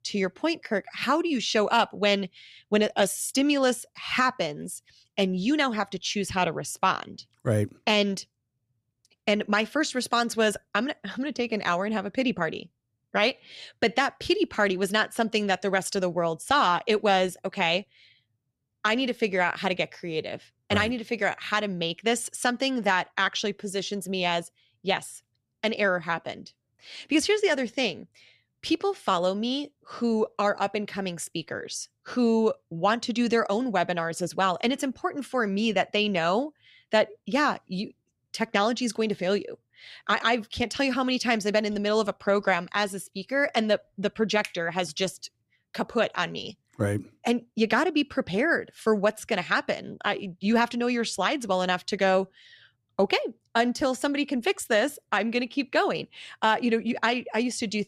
to your point kirk how do you show up when when a stimulus happens and you now have to choose how to respond right and and my first response was i'm going to i'm going to take an hour and have a pity party right but that pity party was not something that the rest of the world saw it was okay i need to figure out how to get creative and right. i need to figure out how to make this something that actually positions me as yes an error happened because here's the other thing people follow me who are up and coming speakers who want to do their own webinars as well and it's important for me that they know that yeah you Technology is going to fail you. I can't tell you how many times I've been in the middle of a program as a speaker, and the the projector has just kaput on me. Right, and you got to be prepared for what's going to happen. You have to know your slides well enough to go okay. Until somebody can fix this, I'm going to keep going. Uh, You know, I I used to do